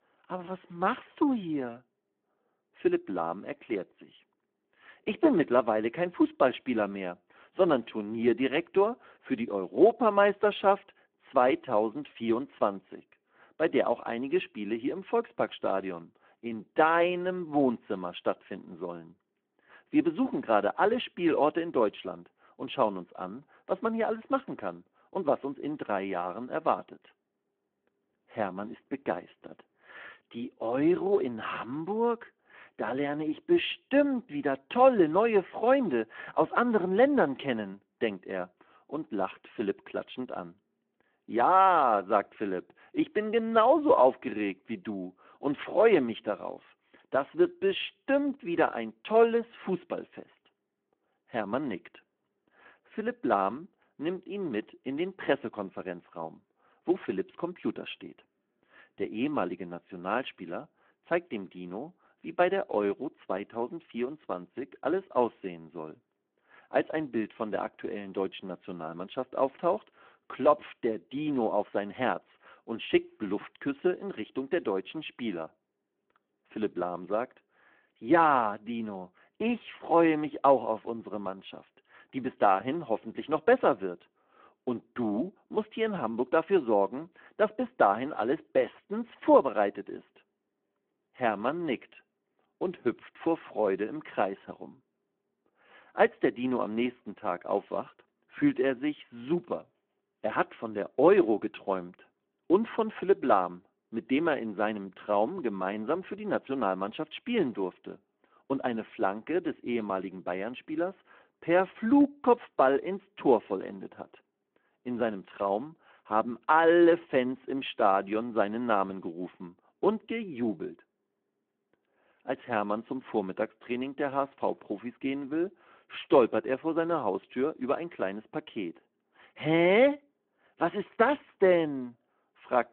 Aber was machst du hier? Philipp Lahm erklärt sich. Ich bin mittlerweile kein Fußballspieler mehr, sondern Turnierdirektor für die Europameisterschaft 2024, bei der auch einige Spiele hier im Volksparkstadion in deinem Wohnzimmer stattfinden sollen. Wir besuchen gerade alle Spielorte in Deutschland und schauen uns an, was man hier alles machen kann und was uns in drei Jahren erwartet. Hermann ist begeistert. Die Euro in Hamburg? Da lerne ich bestimmt wieder tolle neue Freunde aus anderen Ländern kennen, denkt er und lacht Philipp klatschend an. Ja, sagt Philipp, ich bin genauso aufgeregt wie du und freue mich darauf. Das wird bestimmt wieder ein tolles Fußballfest. Hermann nickt. Philipp Lahm nimmt ihn mit in den Pressekonferenzraum. Philipps Computer steht. Der ehemalige Nationalspieler zeigt dem Dino, wie bei der Euro 2024 alles aussehen soll. Als ein Bild von der aktuellen deutschen Nationalmannschaft auftaucht, klopft der Dino auf sein Herz und schickt Luftküsse in Richtung der deutschen Spieler. Philipp Lahm sagt Ja, Dino, ich freue mich auch auf unsere Mannschaft, die bis dahin hoffentlich noch besser wird. Und du musst hier in Hamburg dafür sorgen, dass bis dahin alles bestens vorbereitet ist. Hermann nickt und hüpft vor Freude im Kreis herum. Als der Dino am nächsten Tag aufwacht, fühlt er sich super. Er hat von der Euro geträumt und von Philipp Lahm, mit dem er in seinem Traum gemeinsam für die Nationalmannschaft spielen durfte und eine Flanke des ehemaligen Bayernspielers per Flugkopfball ins Tor vollendet hat. In seinem Traum haben alle Fans im Stadion seinen Namen gerufen und gejubelt. Als Hermann zum Vormittagstraining der HSV-Profis gehen will, stolpert er vor seiner Haustür über ein kleines Paket. Hä? Was ist das denn?